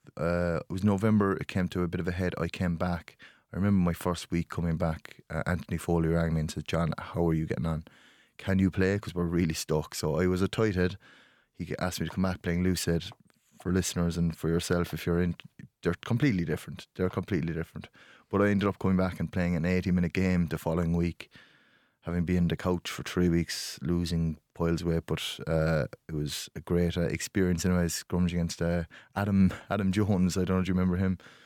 it was November. It came to a bit of a head. I came back. I remember my first week coming back. Uh, Anthony Foley rang me and said, John, how are you getting on? Can you play? Because we're really stuck. So I was a tight head. He asked me to come back playing Lucid. For listeners and for yourself if you're in they're completely different. They're completely different. But I ended up coming back and playing an eighty minute game the following week, having been the coach for three weeks, losing piles of weight, but uh, it was a great uh, experience anyway, scrumming against uh, Adam Adam Jones, I don't know if do you remember him.